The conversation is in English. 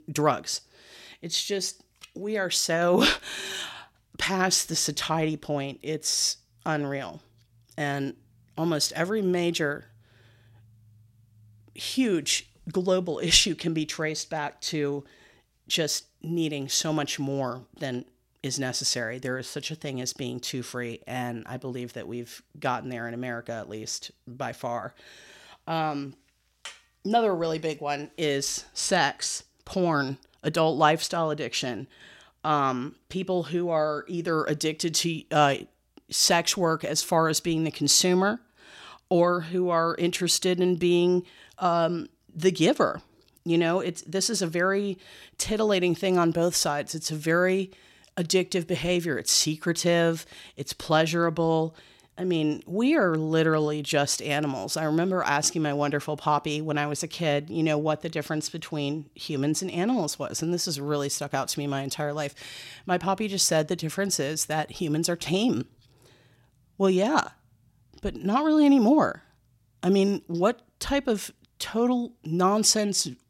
drugs? It's just, we are so. Past the satiety point, it's unreal. And almost every major, huge global issue can be traced back to just needing so much more than is necessary. There is such a thing as being too free. And I believe that we've gotten there in America, at least by far. Um, Another really big one is sex, porn, adult lifestyle addiction. Um, people who are either addicted to uh, sex work as far as being the consumer, or who are interested in being um, the giver. you know it's this is a very titillating thing on both sides. It's a very addictive behavior. It's secretive, it's pleasurable. I mean, we are literally just animals. I remember asking my wonderful poppy when I was a kid, you know, what the difference between humans and animals was. And this has really stuck out to me my entire life. My poppy just said the difference is that humans are tame. Well, yeah, but not really anymore. I mean, what type of total nonsense,